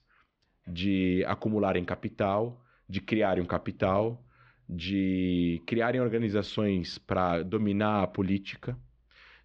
de acumularem capital, de criarem um capital, de criarem organizações para dominar a política,